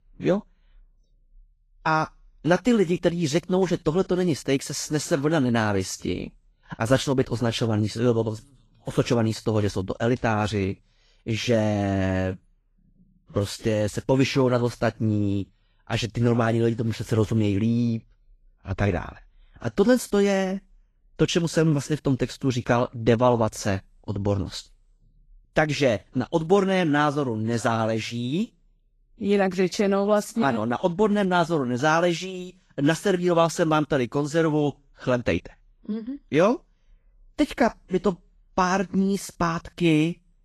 jo? A na ty lidi, kteří řeknou, že tohle to není steak, se snese vlna nenávisti a začnou být označovaný, osočovaný z toho, že jsou to elitáři, že prostě se povyšují nad ostatní a že ty normální lidi tomu se rozumějí líp a tak dále. A tohle je to, čemu jsem vlastně v tom textu říkal devalvace odbornosti. Takže na odborném názoru nezáleží, jinak řečeno vlastně. Ano, na odborném názoru nezáleží, naservíroval jsem vám tady konzervu, chlentejte. Mm-hmm. Jo? Teďka by to pár dní zpátky,